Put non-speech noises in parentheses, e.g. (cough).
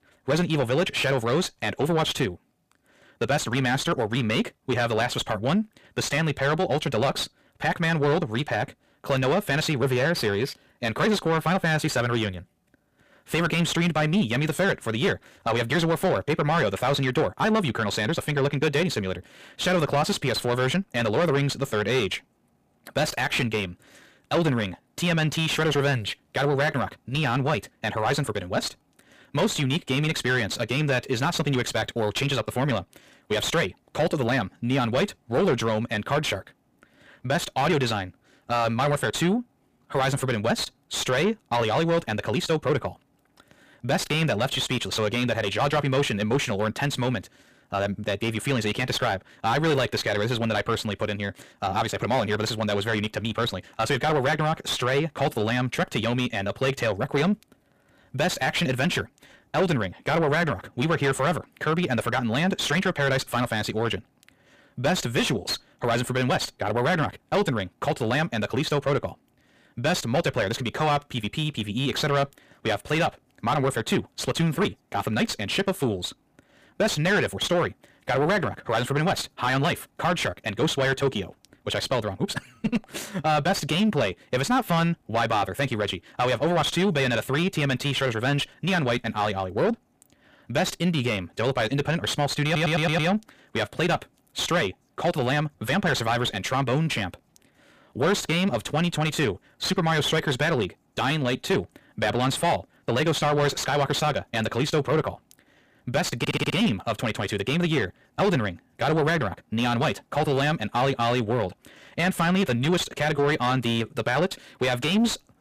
Resident Evil Village, Shadow of Rose, and Overwatch 2. The best remaster or remake we have The Last Was Part 1, The Stanley Parable Ultra Deluxe, Pac Man World Repack, Klonoa Fantasy Riviera series, and Crisis Core Final Fantasy VII Reunion. Favorite games streamed by me, Yemi the Ferret, for the year. Uh, we have Gears of War 4, Paper Mario, The Thousand Year Door, I Love You, Colonel Sanders, a Finger Looking Good Dating Simulator. Shadow of the Colossus, PS4 version, and The Lord of the Rings, The Third Age. Best Action Game Elden Ring, TMNT Shredder's Revenge, God of War Ragnarok, Neon White, and Horizon Forbidden West. Most unique gaming experience, a game that is not something you expect or changes up the formula. We have Stray, Cult of the Lamb, Neon White, Roller Drome, and Card Shark. Best Audio Design. Uh, Modern Warfare 2, Horizon Forbidden West, Stray, Ali Oli World, and The Callisto Protocol. Best game that left you speechless. So a game that had a jaw-dropping emotion, emotional, or intense moment uh, that, that gave you feelings that you can't describe. Uh, I really like this category. This is one that I personally put in here. Uh, obviously, I put them all in here, but this is one that was very unique to me personally. Uh, so we've got to Ragnarok, Stray, Cult of the Lamb, Trek to Yomi, and A Plague Tale Requiem. Best action adventure Elden Ring, God of War Ragnarok, We Were Here Forever, Kirby and the Forgotten Land, Stranger of Paradise, Final Fantasy Origin. Best visuals Horizon Forbidden West, God of War Ragnarok, Elden Ring, Cult of the Lamb and The Callisto Protocol. Best multiplayer. This can be co-op, PVP, PvE, etc. We have played up Modern Warfare 2, Splatoon 3, Gotham Knights and Ship of Fools. Best narrative or story: God of War Ragnarok, Horizon Forbidden West, High on Life, Card Shark, and Ghostwire Tokyo, which I spelled wrong. Oops. (laughs) uh, best gameplay: If it's not fun, why bother? Thank you, Reggie. Uh, we have Overwatch Two, Bayonetta Three, TMNT: Shredder's Revenge, Neon White, and Ali Ali World. Best indie game developed by an independent or small studio: We have Played Up, Stray. Cult of the lamb, vampire survivors, and trombone champ. worst game of 2022, super mario strikers battle league, dying light 2, babylon's fall, the lego star wars skywalker saga, and the callisto protocol. best game of 2022, the game of the year, elden ring, god of war ragnarok, neon white, cult of the lamb, and ali ali world. and finally, the newest category on the, the ballot, we have games.